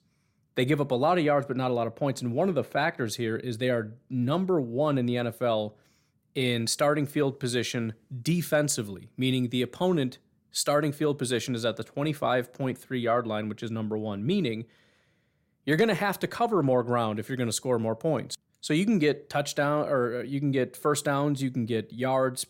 They give up a lot of yards but not a lot of points and one of the factors here is they are number one in the NFL in starting field position defensively meaning the opponent starting field position is at the 25.3 yard line which is number 1 meaning you're going to have to cover more ground if you're going to score more points so you can get touchdown or you can get first downs you can get yards